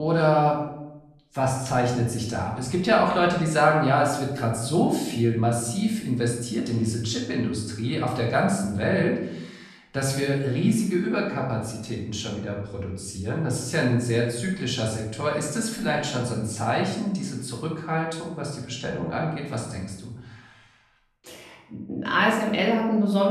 was zeichnet sich da ab? Es gibt ja auch Leute, die sagen, ja, es wird gerade so viel massiv investiert in diese Chipindustrie auf der ganzen Welt dass wir riesige Überkapazitäten schon wieder produzieren. Das ist ja ein sehr zyklischer Sektor. Ist das vielleicht schon so ein Zeichen, diese Zurückhaltung, was die Bestellungen angeht? Was denkst du? ASML hat ein